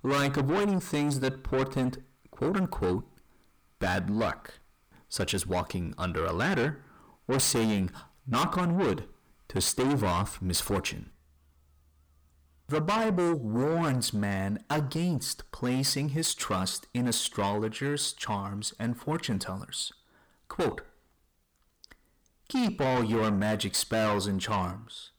like avoiding things that portent quote unquote bad luck such as walking under a ladder or saying knock on wood to stave off misfortune the bible warns man against placing his trust in astrologers charms and fortune tellers. Quote, keep all your magic spells and charms